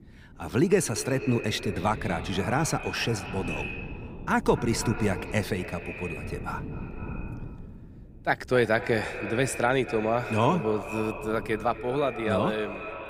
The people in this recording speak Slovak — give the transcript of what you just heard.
A v lige sa stretnú ešte dvakrát, čiže hrá sa o 6 bodov. Ako pristúpia k FA Cupu podľa teba? Tak to je také, dve strany to má. také no? d- d- d- d- d- dva pohľady, no? ale